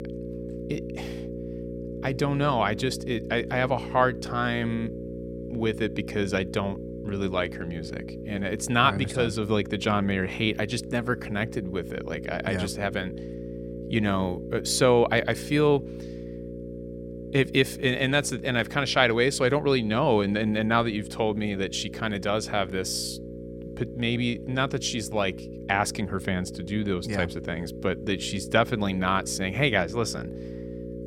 i it, I don't know i just it, I, I have a hard time with it because i don't really like her music and it's not because of like the john mayer hate i just never connected with it like i, I yeah. just haven't you know so i, I feel if, if and, and that's and i've kind of shied away so i don't really know and and, and now that you've told me that she kind of does have this but maybe not that she's like asking her fans to do those yeah. types of things, but that she's definitely not saying, Hey guys, listen,